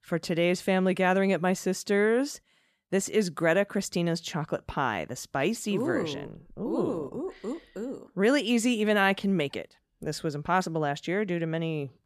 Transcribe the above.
for today's family gathering at my sister's. This is Greta Christina's chocolate pie, the spicy ooh. version. Ooh. ooh, ooh, ooh, ooh. Really easy. Even I can make it this was impossible last year due to many